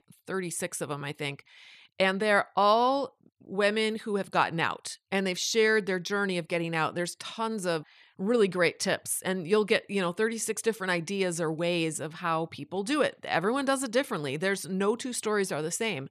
36 of them, I think, and they're all women who have gotten out and they've shared their journey of getting out there's tons of really great tips and you'll get you know 36 different ideas or ways of how people do it everyone does it differently there's no two stories are the same